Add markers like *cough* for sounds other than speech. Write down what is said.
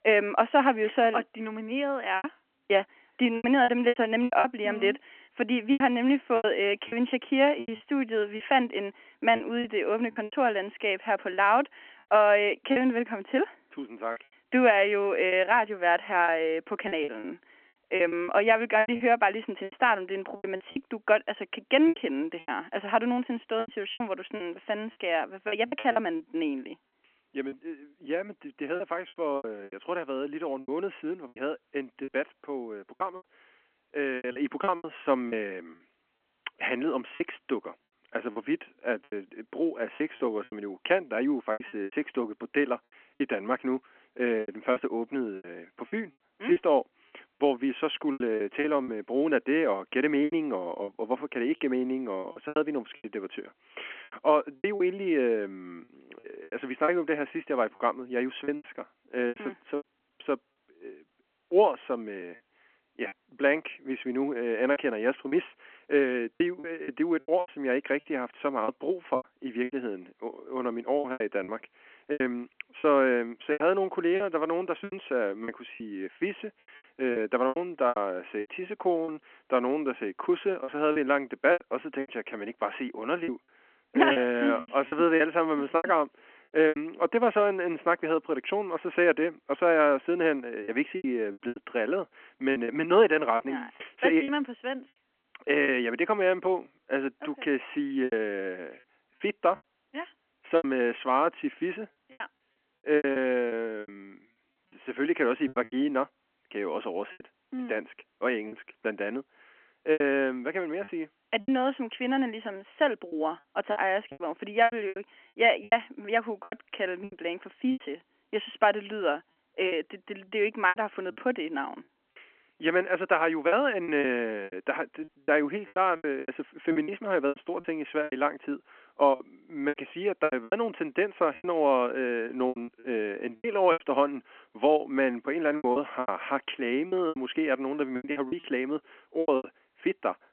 Øh, og så har vi jo så... Og de er... Ja, de nominerede dem læser nemlig op lige om mm-hmm. lidt, fordi vi har nemlig fået øh, Kevin Shakir i studiet. Vi fandt en mand ude i det åbne kontorlandskab her på Loud. Og øh, Kevin, velkommen til. Tusind tak. Du er jo øh, radiovært her øh, på kanalen, øhm, og jeg vil gerne lige høre bare lige sådan til en start om det er en problematik du godt altså kan genkende det her. Altså har du nogensinde stået i en situation, hvor du sådan hvad fanden skal jeg, Hvad hvad, ja, hvad kalder man den egentlig? Jamen, øh, ja, men det, det havde jeg faktisk for, øh, jeg tror, det har været lidt over en måned siden, hvor vi havde en debat på øh, programmet, øh, eller i programmet, som øh, handlede om sexdukker. Altså, hvorvidt at øh, brug af sexdukker, som man jo kan. Der er jo faktisk øh, Deller i Danmark nu. Øh, den første åbnede øh, på Fyn mm. sidste år. Hvor vi så skulle øh, tale om øh, brugen af det, og giver det mening, og, og, og hvorfor kan det ikke give mening, og, og så havde vi nogle forskellige debattører. Og det er jo egentlig, øh, altså vi snakkede om det her sidst, jeg var i programmet, jeg er jo svensker, øh, mm. så, så, så øh, ord som... Øh, Ja, blank, hvis vi nu øh, anerkender jeres præmis. Øh, det, er jo, øh, det er jo et ord, som jeg ikke rigtig har haft så meget brug for i virkeligheden u- under min år her i Danmark. Øh, så, øh, så jeg havde nogle kolleger, der var nogen, der syntes, at man kunne sige fisse. Øh, der var nogen, der sagde tissekone. Der var nogen, der sagde kusse. Og så havde vi en lang debat, og så tænkte jeg, kan man ikke bare sige underliv? *laughs* øh, og så ved vi alle sammen, hvad man snakker om. Um, og det var så en, en snak, vi havde på produktionen, og så sagde jeg det. Og så er jeg sidenhen, jeg vil ikke sige blevet drillet, men, men noget i den retning. Nej. Hvad så siger i, man på svensk? Uh, jamen, det kommer jeg an på. Altså, okay. du kan sige uh, fitter, ja. som uh, svarer til fisse. Ja. Uh, selvfølgelig kan du også sige vagina, kan jeg jo også oversætte mm. til dansk og engelsk blandt andet. Uh, hvad kan man mere sige? Er det noget, som kvinderne ligesom selv bruger og tager ejerskab over? Fordi jeg vil jo ikke... Ja, ja, jeg kunne godt kalde min blænge for fisse. Jeg synes bare, det lyder... Øh, det, det, det er jo ikke mig, der har fundet på det navn. Jamen, altså, der har jo været en... Øh, der, har, der er jo helt klart... Øh, altså, feminisme har jo været en stor ting i Sverige i lang tid, og man kan sige, at der har jo været nogle tendenser hen over øh, øh, en del år efterhånden, hvor man på en eller anden måde har har claimet, og måske er der nogen, der vil mene, de har reclaimed ordet fitter.